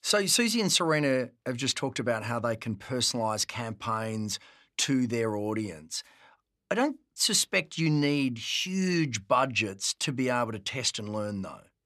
So, Susie and Serena have just talked about how they can personalise campaigns to their audience. I don't suspect you need huge budgets to be able to test and learn, though